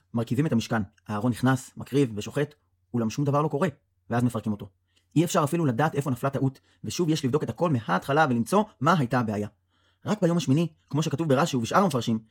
מרכיבים את המשכן. הארון נכנס, מקריב ושוחט, אולם שום דבר לא קורה, ואז מפרקים אותו. אי אפשר אפילו לדעת איפה נפלה טעות, ושוב יש לבדוק את הכל מההתחלה ולמצוא מה הייתה הבעיה. רק ביום השמיני, כמו שכתוב ברש"י ובשאר המפרשים,